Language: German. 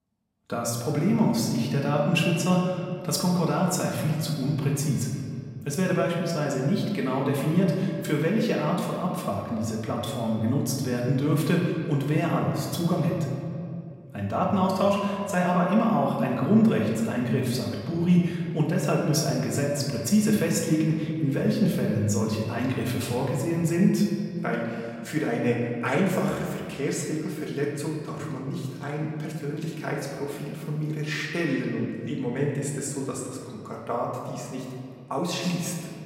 das Problem aus Sicht der Datenschützer, das Konkordat sei viel zu unpräzise. Es werde beispielsweise nicht genau definiert, für welche Art von Abfragen diese Plattform genutzt werden dürfte und wer alles Zugang hätte. Ein Datenaustausch sei aber immer auch ein Grundrechtseingriff, sagt Buri, und deshalb müsse ein Gesetz präzise festlegen, in welchen Fällen solche Eingriffe vorgesehen sind. Weil für eine einfache Verkehrsregelverletzung darf man nicht ein Persönlichkeitsprofil von mir erstellen. Und im Moment ist es so, dass das Konkordat dies nicht... Ausschließt.